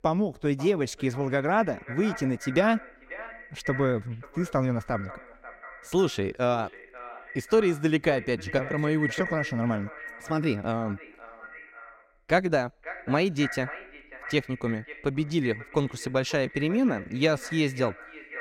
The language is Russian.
помог той девочке из Волгограда выйти на тебя, чтобы ты стал ее наставником? Слушай, э, история издалека, опять же. Все хорошо, нормально. Смотри, э, когда мои дети в техникуме победили в конкурсе «Большая перемена», я съездил э,